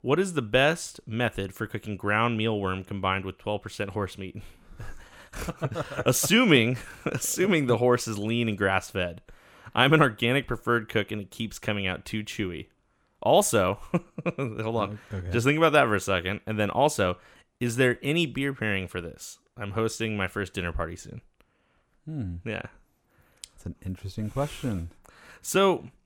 what is the best method for cooking ground mealworm combined with 12% horse meat assuming assuming the horse is lean and grass-fed i'm an organic preferred cook and it keeps coming out too chewy also hold on okay. just think about that for a second and then also is there any beer pairing for this i'm hosting my first dinner party soon hmm yeah it's an interesting question so